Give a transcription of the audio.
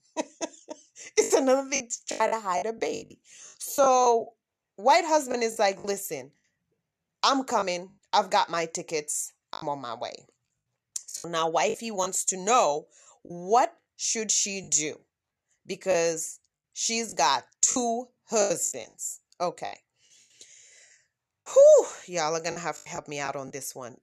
it's another thing to try to hide a baby so white husband is like listen i'm coming i've got my tickets i'm on my way so now wifey wants to know what should she do because she's got two husbands okay who y'all are gonna have to help me out on this one